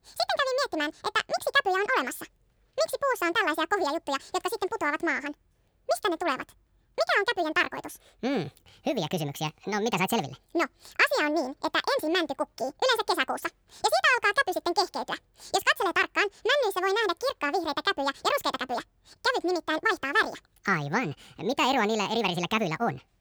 Sitten kävin miettimään, että miksi käpyjä on olemassa. Miksi puussa on tällaisia kovia juttuja, jotka sitten putoavat maahan? Mistä ne tulevat? Mikä on käpyjen tarkoitus? Hmm. Hyviä kysymyksiä. No, mitä sait selville? No, Asia on niin, että ensin mänty kukkii, yleensä kesäkuussa. Ja siitä alkaa käpy sitten kehkeytyä. Jos katselee tarkkaan, männyissä voi nähdä kirkkaa vihreitä käpyjä ja ruskeita käpyjä. Kävyt nimittäin vaihtaa väriä. Aivan. Mitä eroa niillä erivärisillä kävyillä on?